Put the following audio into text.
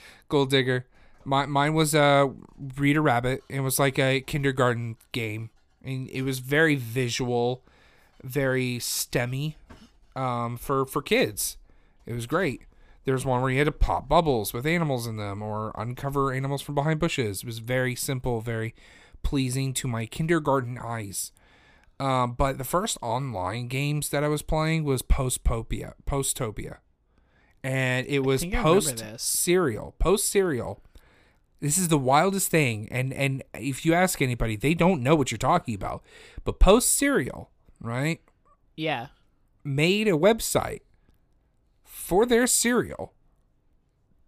Gold Digger. My, mine was a uh, Reader Rabbit. It was like a kindergarten game and it was very visual, very stemmy um for for kids. It was great. There's one where you had to pop bubbles with animals in them or uncover animals from behind bushes. It was very simple, very pleasing to my kindergarten eyes. Um, but the first online games that I was playing was Postopia. And it was post cereal. Post cereal. This is the wildest thing. And, and if you ask anybody, they don't know what you're talking about. But post cereal, right? Yeah. Made a website. For their cereal